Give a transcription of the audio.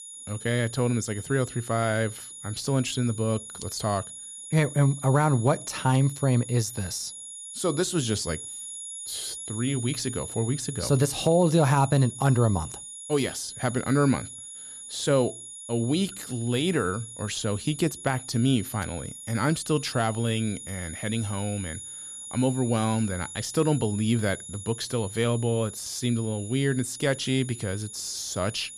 okay i told him it's like a 3035 i'm still interested in the book let's talk and around what time frame is this so this was just like three weeks ago, four weeks ago. So this whole deal happened in under a month. Oh yes, it happened under a month. So a week later or so, he gets back to me finally, and I'm still traveling and heading home and I'm overwhelmed and I still don't believe that the book's still available. It seemed a little weird and sketchy because it's such